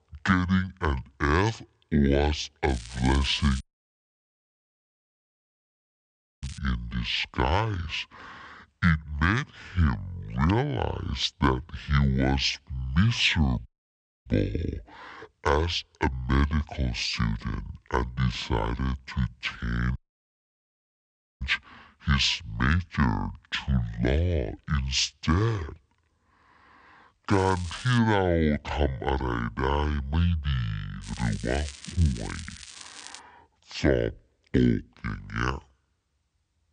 Getting an F was a blessing in disguise. It made him realize that he was miserable as a medical student and decided to change his major to law instead. การที่เราทำอะไรได้ไม่ดีหรือว่าห่วยสอบตกอย่างเงี้ย